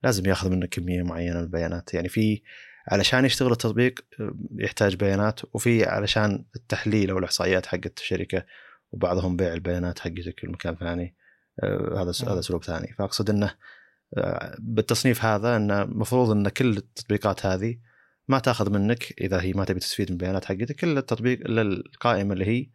لازم ياخذ منك كميه معينه من البيانات يعني في علشان يشتغل التطبيق يحتاج بيانات وفي علشان التحليل او الاحصائيات حق الشركه وبعضهم بيع البيانات حقتك المكان ثاني هذا م. هذا ثاني فاقصد انه بالتصنيف هذا انه المفروض ان كل التطبيقات هذه ما تاخذ منك اذا هي ما تبي تستفيد من بيانات حقك كل التطبيق للقائمة اللي هي